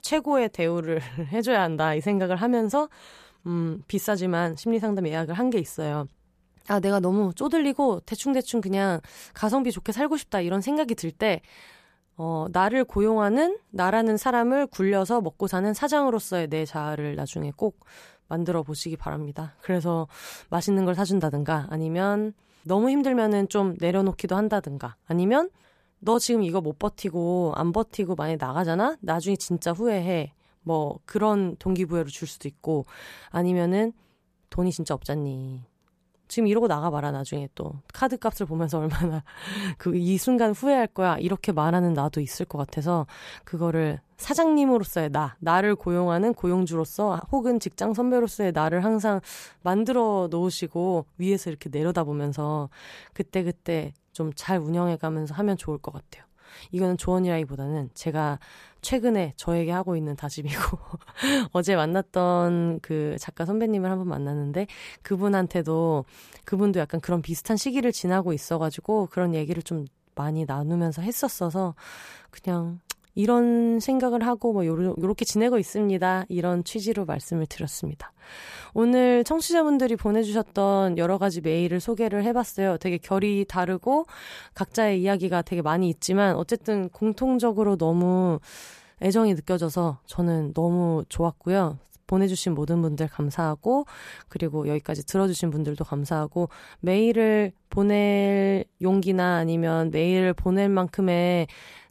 최고의 대우를 해줘야 한다 이 생각을 하면서 음, 비싸지만 심리상담 예약을 한게 있어요. 아, 내가 너무 쪼들리고 대충대충 그냥 가성비 좋게 살고 싶다 이런 생각이 들때 어, 나를 고용하는, 나라는 사람을 굴려서 먹고 사는 사장으로서의 내 자아를 나중에 꼭 만들어 보시기 바랍니다. 그래서 맛있는 걸 사준다든가, 아니면 너무 힘들면은 좀 내려놓기도 한다든가, 아니면 너 지금 이거 못 버티고 안 버티고 많이 나가잖아? 나중에 진짜 후회해. 뭐 그런 동기부여를 줄 수도 있고, 아니면은 돈이 진짜 없잖니. 지금 이러고 나가봐라, 나중에 또. 카드 값을 보면서 얼마나, 그, 이 순간 후회할 거야, 이렇게 말하는 나도 있을 것 같아서, 그거를 사장님으로서의 나, 나를 고용하는 고용주로서, 혹은 직장 선배로서의 나를 항상 만들어 놓으시고, 위에서 이렇게 내려다 보면서, 그때그때 좀잘 운영해 가면서 하면 좋을 것 같아요. 이거는 조언이라기보다는 제가 최근에 저에게 하고 있는 다짐이고, 어제 만났던 그 작가 선배님을 한번 만났는데, 그분한테도, 그분도 약간 그런 비슷한 시기를 지나고 있어가지고, 그런 얘기를 좀 많이 나누면서 했었어서, 그냥, 이런 생각을 하고, 뭐, 요렇게 지내고 있습니다. 이런 취지로 말씀을 드렸습니다. 오늘 청취자분들이 보내주셨던 여러 가지 메일을 소개를 해봤어요. 되게 결이 다르고 각자의 이야기가 되게 많이 있지만 어쨌든 공통적으로 너무 애정이 느껴져서 저는 너무 좋았고요. 보내주신 모든 분들 감사하고 그리고 여기까지 들어주신 분들도 감사하고 메일을 보낼 용기나 아니면 메일을 보낼 만큼의